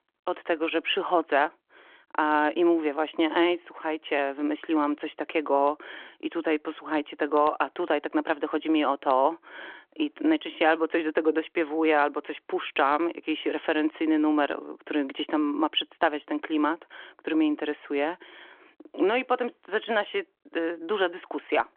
Od tego, że przychodzę a, i mówię właśnie, ej, słuchajcie, wymyśliłam coś takiego, i tutaj posłuchajcie tego, a tutaj tak naprawdę chodzi mi o to. I najczęściej albo coś do tego dośpiewuję, albo coś puszczam, jakiś referencyjny numer, który gdzieś tam ma przedstawiać ten klimat, który mnie interesuje. No i potem zaczyna się y, duża dyskusja.